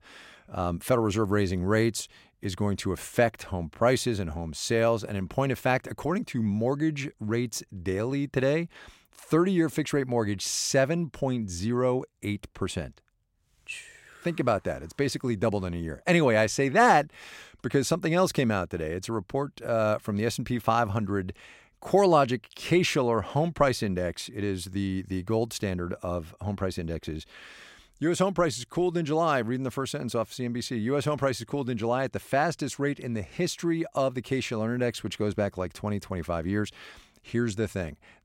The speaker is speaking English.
federal reserve raising rates is going to affect home prices and home sales and in point of fact according to mortgage rates daily today 30-year fixed rate mortgage 7.08% Think about that. It's basically doubled in a year. Anyway, I say that because something else came out today. It's a report uh, from the S&P 500 CoreLogic K-Shiller Home Price Index. It is the, the gold standard of home price indexes. U.S. home prices cooled in July. reading the first sentence off CNBC. U.S. home prices cooled in July at the fastest rate in the history of the K-Shiller Index, which goes back like 20, 25 years. Here's the thing.